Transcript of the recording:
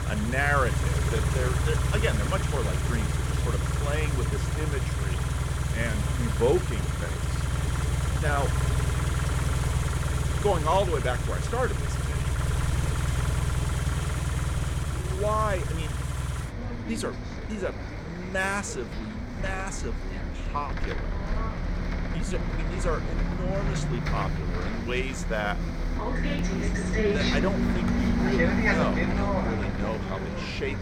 a narrative that they're, they're, again, they're much more like dreams. They're just sort of playing with this imagery. And evoking things. Now, going all the way back to where I started this video, why? I mean, these are these are massively, massively popular. These are, I mean, these are enormously popular in ways that that I don't think we really know. We don't really know how they